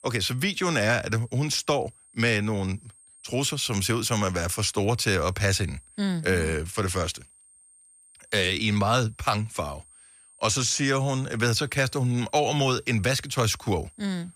Okay, så videoen er, at hun står med nogle trusser, som ser ud som at være for store til at passe ind mm. øh, for det første. Øh, I en meget pangfarve. Og så siger hun, ved, så kaster hun over mod en vasketøjskurv. Mm.